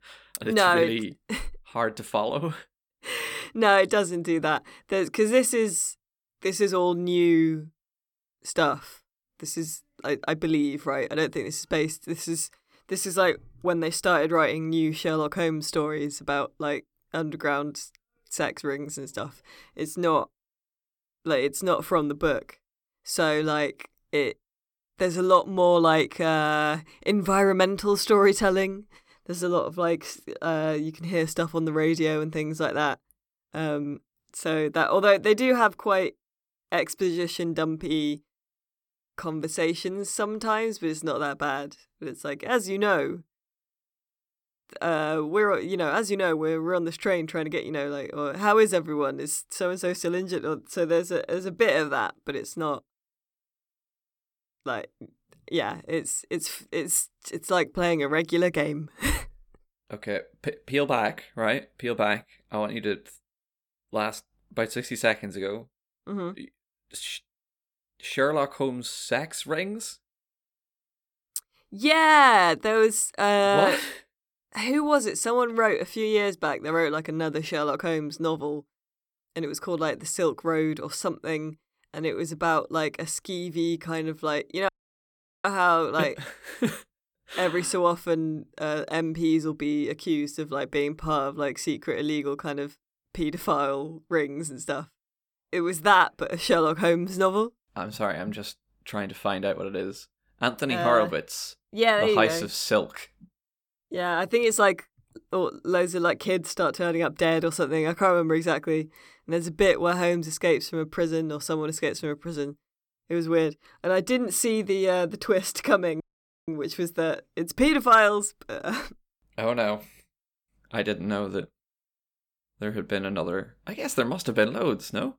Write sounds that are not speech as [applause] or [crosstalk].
and it's no, really it's... [laughs] hard to follow no, it doesn't do that. Because this is, this is all new stuff. This is, I, I believe, right. I don't think this is based. This is, this is like when they started writing new Sherlock Holmes stories about like underground sex rings and stuff. It's not, like, it's not from the book. So like it, there's a lot more like uh, environmental storytelling. There's a lot of like uh, you can hear stuff on the radio and things like that. Um, so that although they do have quite exposition dumpy conversations sometimes, but it's not that bad. But it's like, as you know, uh, we're you know, as you know, we're we're on this train trying to get you know, like, or well, how is everyone? Is so and so still injured? So there's a there's a bit of that, but it's not like, yeah, it's it's it's it's like playing a regular game. [laughs] okay, P- peel back, right? Peel back. I want you to. Last about 60 seconds ago, mm-hmm. Sh- Sherlock Holmes sex rings. Yeah, there was. Uh, what? Who was it? Someone wrote a few years back, they wrote like another Sherlock Holmes novel, and it was called like The Silk Road or something. And it was about like a skeevy kind of like, you know, how like [laughs] every so often uh, MPs will be accused of like being part of like secret, illegal kind of. Pedophile rings and stuff. It was that, but a Sherlock Holmes novel. I'm sorry. I'm just trying to find out what it is. Anthony uh, Horowitz. Yeah, the Heist know. of Silk. Yeah, I think it's like, or oh, loads of like kids start turning up dead or something. I can't remember exactly. And there's a bit where Holmes escapes from a prison or someone escapes from a prison. It was weird. And I didn't see the uh, the twist coming, which was that it's pedophiles. But... [laughs] oh no! I didn't know that there had been another i guess there must have been loads no